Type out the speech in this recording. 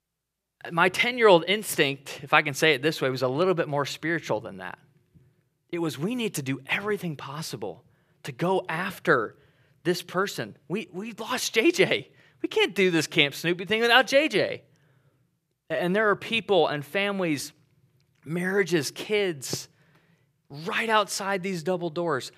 my 10-year-old instinct if i can say it this way was a little bit more spiritual than that it was we need to do everything possible to go after this person we we lost jj we can't do this camp snoopy thing without jj and there are people and families marriages kids right outside these double doors